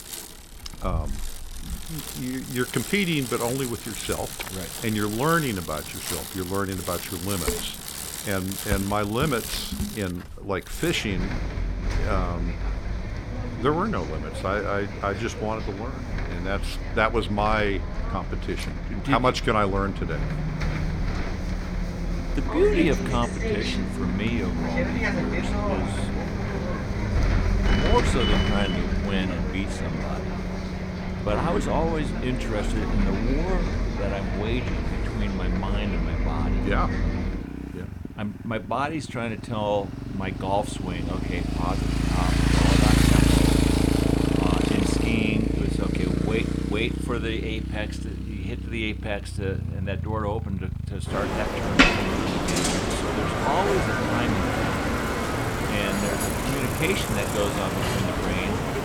y- you are competing, but only with yourself. Right, and you're learning about yourself. You're learning about your limits, and and my limits in like fishing. Um, there were no limits. I, I I just wanted to learn, and that's that was my competition. How much can I learn today? The beauty of competition for me over all these years is more so than trying to win and beat somebody. But I was always interested in the war that I'm waging between my mind and my body. Yeah. Yeah, I'm. My body's trying to tell my golf swing. Okay, pause at the top. It's all about tempo. Uh, in skiing, it was okay. Wait, wait for the apex to you hit to the apex to, and that door to open to, to start that turn to come in on the gate. So there's always a timing thing, and there's a communication that goes on between the brain